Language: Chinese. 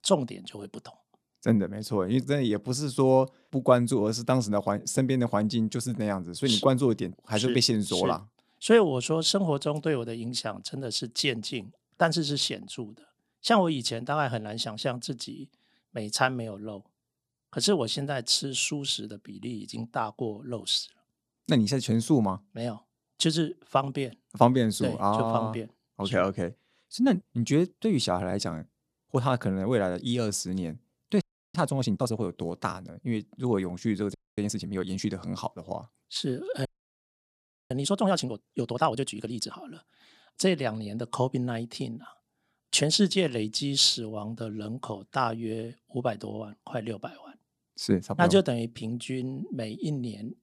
，重点就会不同。真的没错，因为真的也不是说不关注，而是当时的环身边的环境就是那样子，所以你关注一点是还是被限缩了。所以我说，生活中对我的影响真的是渐进，但是是显著的。像我以前大概很难想象自己每餐没有肉，可是我现在吃素食的比例已经大过肉食了。那你現在全素吗？没有，就是方便。方便素啊，就方便。啊、OK OK。是,是那你觉得对于小孩来讲，或他可能未来的一二十年？对它的重要性，到时候会有多大呢？因为如果永续做这件事情没有延续的很好的话，是呃，你说重要性有有多大，我就举一个例子好了。这两年的 COVID nineteen 啊，全世界累积死亡的人口大约五百多万，快六百万，是差不多，那就等于平均每一年